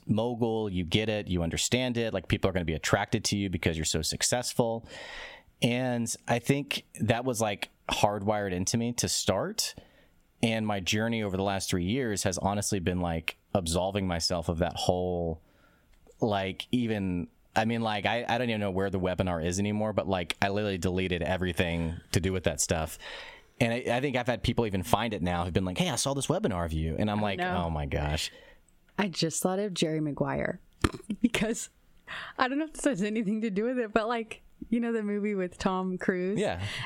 mogul. You get it, you understand it. Like, people are going to be attracted to you because you're so successful. And I think that was like hardwired into me to start. And my journey over the last three years has honestly been like absolving myself of that whole, like, even I mean, like, I, I don't even know where the webinar is anymore, but like, I literally deleted everything to do with that stuff. And I, I think I've had people even find it now who've been like, hey, I saw this webinar of you. And I'm I like, know. oh my gosh. I just thought of Jerry Maguire because I don't know if this has anything to do with it, but like, you know, the movie with Tom Cruise. Yeah.